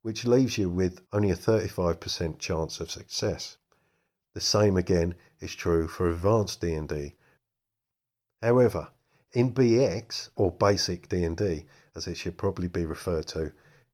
Which leaves you with only a 35% chance of success. The same again is true for advanced D&D. However, in BX or basic D&D, as it should probably be referred to,